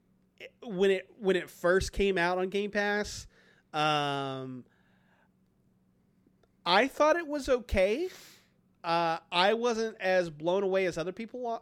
when it when it first came out on game Pass. Um, I thought it was okay. Uh, I wasn't as blown away as other people